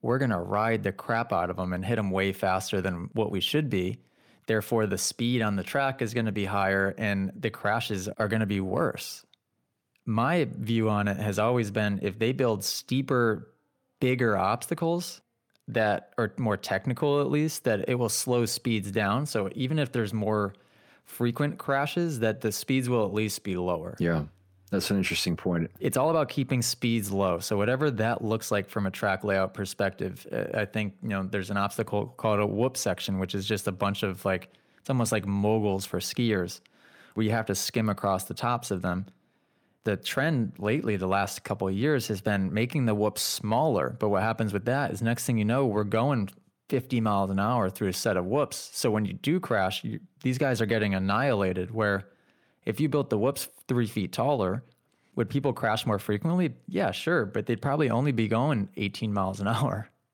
we're going to ride the crap out of them and hit them way faster than what we should be. Therefore the speed on the track is going to be higher and the crashes are going to be worse. My view on it has always been if they build steeper bigger obstacles that are more technical at least that it will slow speeds down, so even if there's more frequent crashes that the speeds will at least be lower. Yeah. That's an interesting point. It's all about keeping speeds low. So whatever that looks like from a track layout perspective, I think, you know, there's an obstacle called a whoop section, which is just a bunch of like it's almost like moguls for skiers where you have to skim across the tops of them. The trend lately the last couple of years has been making the whoops smaller, but what happens with that is next thing you know we're going 50 miles an hour through a set of whoops. So when you do crash, you, these guys are getting annihilated where if you built the whoops three feet taller would people crash more frequently yeah sure but they'd probably only be going 18 miles an hour